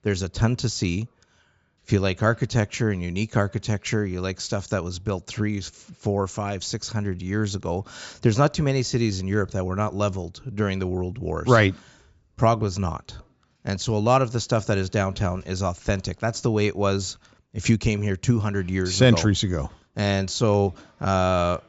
There's a ton to see. If you like architecture and unique architecture, you like stuff that was built three, four, five, six hundred years ago. There's not too many cities in Europe that were not leveled during the world wars. Right. Prague was not. And so a lot of the stuff that is downtown is authentic. That's the way it was if you came here 200 years Centuries ago. Centuries ago. And so uh,